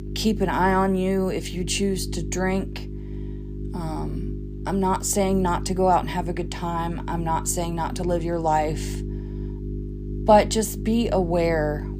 keep an eye on you if you choose to drink. Um, I'm not saying not to go out and have a good time, I'm not saying not to live your life. But just be aware